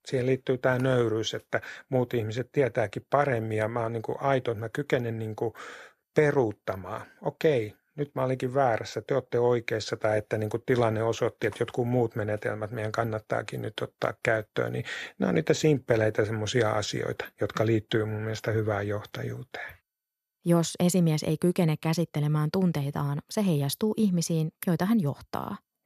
Siihen liittyy tämä nöyryys, että muut ihmiset tietääkin paremmin, ja mä olen niinku aito, että mä kykenen niinku peruuttamaan. Okei. Okay nyt mä olinkin väärässä, te olette oikeassa, tai että niin kuin tilanne osoitti, että jotkut muut menetelmät meidän kannattaakin nyt ottaa käyttöön, niin nämä on niitä simppeleitä semmoisia asioita, jotka liittyy mun mielestä hyvään johtajuuteen. Jos esimies ei kykene käsittelemään tunteitaan, se heijastuu ihmisiin, joita hän johtaa.